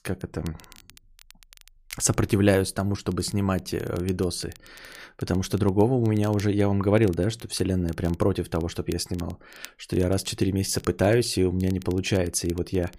Как это... Сопротивляюсь тому, чтобы снимать видосы. Потому что другого у меня уже... Я вам говорил, да, что вселенная прям против того, чтобы я снимал. Что я раз в 4 месяца пытаюсь, и у меня не получается. И вот я